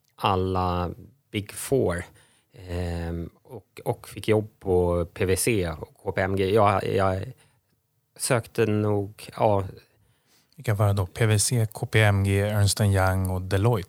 alla big four, och, och fick jobb på PVC och KPMG. Jag, jag sökte nog Vi ja, kan vara då PVC, KPMG, Ernst Young och